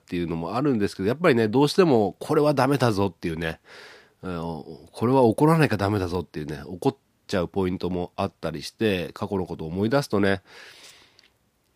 ていうのもあるんですけどやっぱりねどうしてもこれはダメだぞっていうねこれは怒らないとダメだぞっていうね怒っちゃうポイントもあったりして過去のことを思い出すとね